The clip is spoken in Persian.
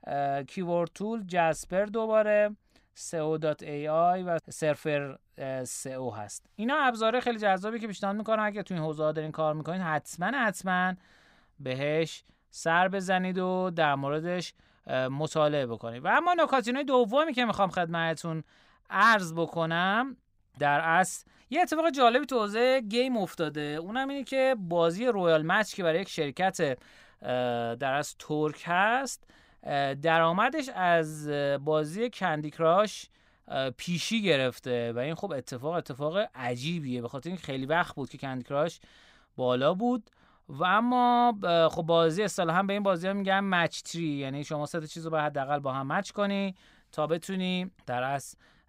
کیورد تول جسپر دوباره سئو و سرفر سه او هست اینا ابزاره خیلی جذابی که پیشنهاد میکنم اگه تو این حوزه دارین کار میکنین حتما حتما بهش سر بزنید و در موردش مطالعه بکنید و اما های دومی که میخوام خدمتتون عرض بکنم در اصل یه اتفاق جالبی تو حوزه گیم افتاده اونم اینه که بازی رویال مچ که برای یک شرکت در از ترک هست درآمدش از بازی کندیکراش پیشی گرفته و این خب اتفاق اتفاق عجیبیه به خاطر اینکه خیلی وقت بود که کندیکراش بالا بود و اما خب بازی اصلا هم به این بازی ها میگن مچ تری. یعنی شما سه تا چیزو باید حداقل با هم مچ کنی تا بتونی در از